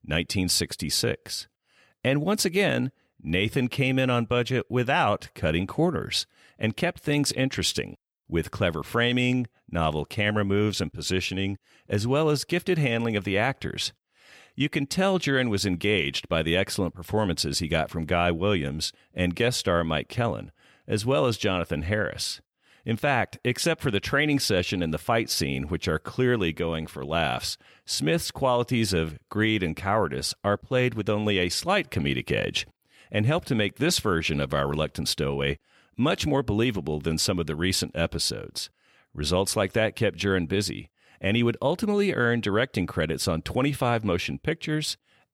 nineteen sixty-six, and once again Nathan came in on budget without cutting corners and kept things interesting. With clever framing, novel camera moves and positioning, as well as gifted handling of the actors. You can tell Juran was engaged by the excellent performances he got from Guy Williams and guest star Mike Kellen, as well as Jonathan Harris. In fact, except for the training session and the fight scene, which are clearly going for laughs, Smith's qualities of greed and cowardice are played with only a slight comedic edge and help to make this version of Our Reluctant Stowaway. Much more believable than some of the recent episodes. Results like that kept Juran busy, and he would ultimately earn directing credits on 25 motion pictures